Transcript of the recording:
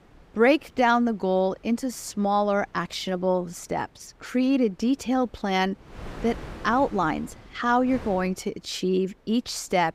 Break down the goal into smaller actionable steps, create a detailed plan. Outlines how you're going to achieve each step